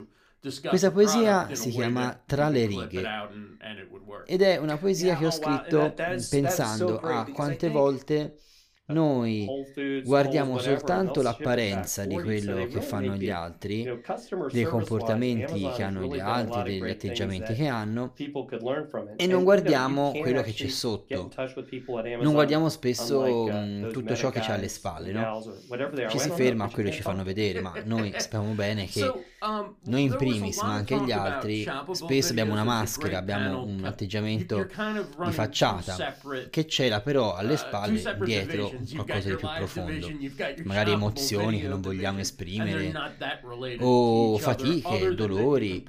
Questa poesia si chiama Tra le righe ed è una poesia che ho scritto pensando a quante volte noi guardiamo soltanto l'apparenza di quello che fanno gli altri, dei comportamenti che hanno gli altri, degli atteggiamenti che hanno. E non guardiamo quello che c'è sotto, non guardiamo spesso mh, tutto ciò che c'è alle spalle, no? Ci si ferma a quello che ci fanno vedere, ma noi sappiamo bene che noi in primis, ma anche gli altri, spesso abbiamo una maschera, abbiamo un atteggiamento di facciata, che c'è però alle spalle, dietro, qualcosa di più profondo. Magari emozioni che non vogliamo esprimere, o fatiche, dolori,